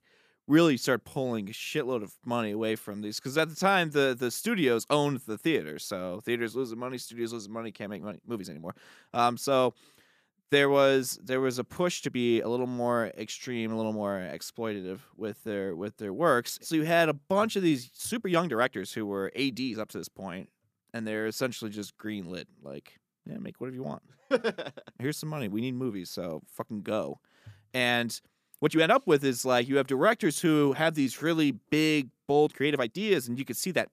really start pulling a shitload of money away from these because at the time the, the studios owned the theaters so theaters losing money studios losing money can't make money, movies anymore um, so there was there was a push to be a little more extreme a little more exploitative with their with their works so you had a bunch of these super young directors who were ads up to this point and they're essentially just greenlit like yeah make whatever you want here's some money we need movies so fucking go and what you end up with is like you have directors who have these really big, bold, creative ideas, and you can see that